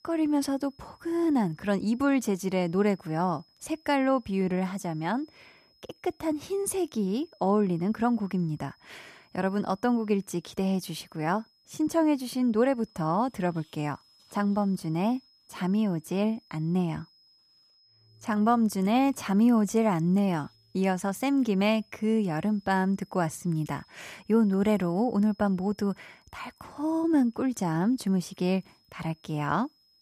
포근한 그런 이불 재질의 노래고요 색깔로 비유를 하자면 깨끗한 흰색이 어울리는 그런 곡입니다. 여러분 어떤 곡일지 기대해 주시고요. 신청해주신 노래부터 들어볼게요. 장범준의 잠이 오질 않네요. 장범준의 잠이 오질 않네요. 이어서 쌤 김의 그 여름밤 듣고 왔습니다. 요 노래로 오늘 밤 모두 달콤한 꿀잠 주무시길 바랄게요.